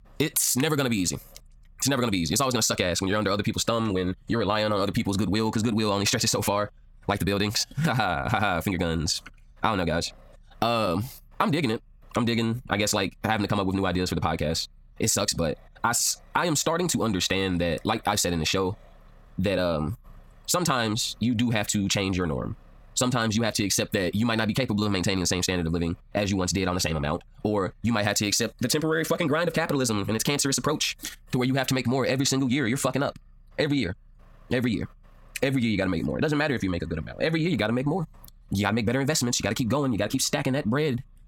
It's never gonna be easy. It's never gonna be easy. It's always gonna suck ass when you're under other people's thumb, when you're relying on other people's goodwill, because goodwill only stretches so far. Like the buildings ha ha haha finger guns I don't know guys um I'm digging it I'm digging I guess like having to come up with new ideas for the podcast it sucks but I I am starting to understand that like I've said in the show that um sometimes you do have to change your norm. Sometimes you have to accept that you might not be capable of maintaining the same standard of living as you once did on the same amount. Or you might have to accept the temporary fucking grind of capitalism and its cancerous approach to where you have to make more every single year. You're fucking up. Every year. Every year. Every year you gotta make more. It doesn't matter if you make a good amount. Every year you gotta make more. You gotta make better investments. You gotta keep going. You gotta keep stacking that bread.